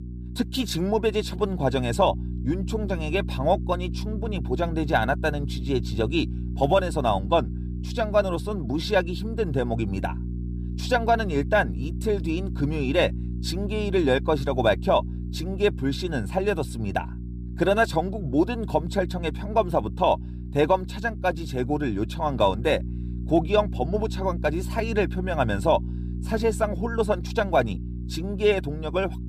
특히 직무배제 처분 과정에서 윤총장에게 방어권이 충분히 보장되지 않았다는 취지의 지적이 법원에서 나온 건추 장관으로서는 무시하기 힘든 대목입니다. 추 장관은 일단 이틀 뒤인 금요일에 징계일을 열 것이라고 밝혀 징계 불신은 살려뒀습니다. 그러나 전국 모든 검찰청의 평검사부터 대검 차장까지 재고를 요청한 가운데 고기영 법무부 차관까지 사의를 표명하면서 사실상 홀로 선추 장관이 징계의 동력을